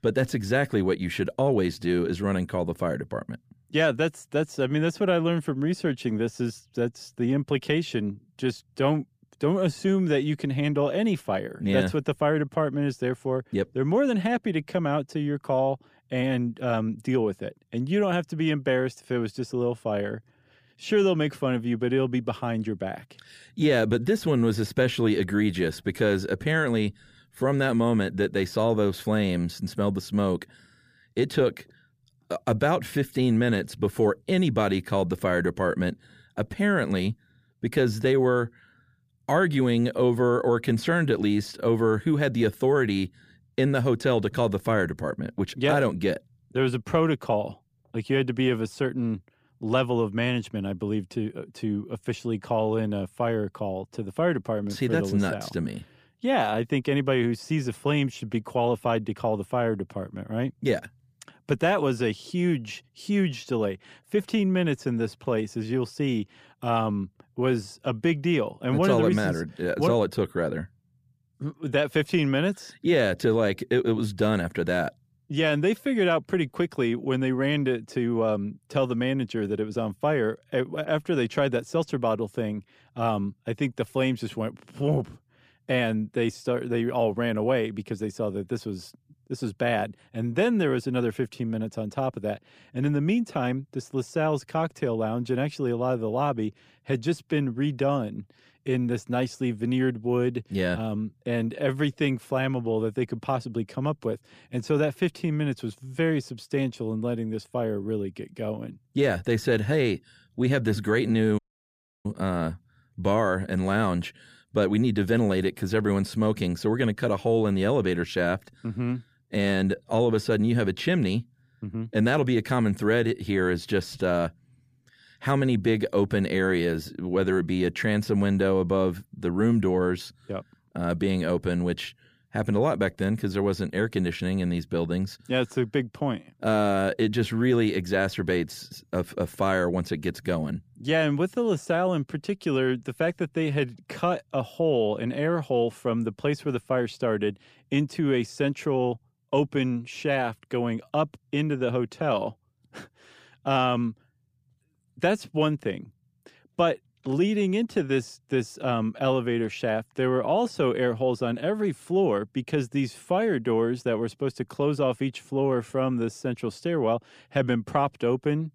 But that's exactly what you should always do: is run and call the fire department. Yeah, that's that's. I mean, that's what I learned from researching this. Is that's the implication? Just don't. Don't assume that you can handle any fire. Yeah. That's what the fire department is there for. Yep. They're more than happy to come out to your call and um, deal with it. And you don't have to be embarrassed if it was just a little fire. Sure, they'll make fun of you, but it'll be behind your back. Yeah, but this one was especially egregious because apparently, from that moment that they saw those flames and smelled the smoke, it took about 15 minutes before anybody called the fire department, apparently, because they were. Arguing over, or concerned at least, over who had the authority in the hotel to call the fire department, which yep. I don't get. There was a protocol, like you had to be of a certain level of management, I believe, to to officially call in a fire call to the fire department. See, that's nuts to me. Yeah, I think anybody who sees a flame should be qualified to call the fire department, right? Yeah, but that was a huge, huge delay—fifteen minutes in this place, as you'll see. Um, was a big deal and what's all the it reasons, mattered yeah, it's one, all it took rather that 15 minutes yeah to like it, it was done after that yeah and they figured out pretty quickly when they ran to to um, tell the manager that it was on fire it, after they tried that seltzer bottle thing um i think the flames just went and they start they all ran away because they saw that this was this is bad. And then there was another 15 minutes on top of that. And in the meantime, this LaSalle's cocktail lounge and actually a lot of the lobby had just been redone in this nicely veneered wood yeah. um, and everything flammable that they could possibly come up with. And so that 15 minutes was very substantial in letting this fire really get going. Yeah, they said, hey, we have this great new uh, bar and lounge, but we need to ventilate it because everyone's smoking. So we're going to cut a hole in the elevator shaft. hmm. And all of a sudden, you have a chimney, mm-hmm. and that'll be a common thread here is just uh, how many big open areas, whether it be a transom window above the room doors yep. uh, being open, which happened a lot back then because there wasn't air conditioning in these buildings. Yeah, it's a big point. Uh, it just really exacerbates a, a fire once it gets going. Yeah, and with the LaSalle in particular, the fact that they had cut a hole, an air hole, from the place where the fire started into a central open shaft going up into the hotel. um, that's one thing. But leading into this this um, elevator shaft, there were also air holes on every floor because these fire doors that were supposed to close off each floor from the central stairwell had been propped open